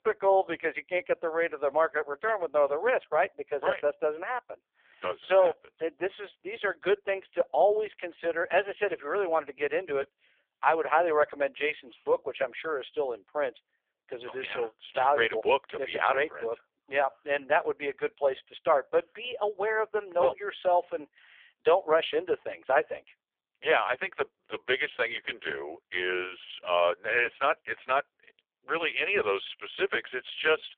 because you can't get the rate of the market return with no other risk, right? Because right. that just doesn't happen. Doesn't so happen. Th- this is these are good things to always consider. As I said, if you really wanted to get into it. I would highly recommend Jason's book, which I'm sure is still in print, because it is so valuable. It's a great print. book. Yeah, and that would be a good place to start. But be aware of them. Know well, yourself, and don't rush into things. I think. Yeah, I think the, the biggest thing you can do is, uh, and it's not it's not really any of those specifics. It's just